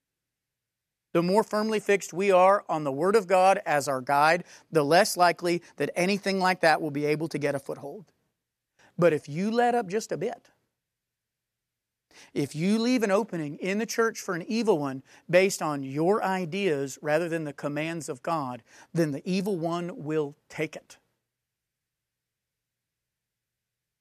The more firmly fixed we are on the Word of God as our guide, the less likely that anything like that will be able to get a foothold. But if you let up just a bit, if you leave an opening in the church for an evil one based on your ideas rather than the commands of God, then the evil one will take it.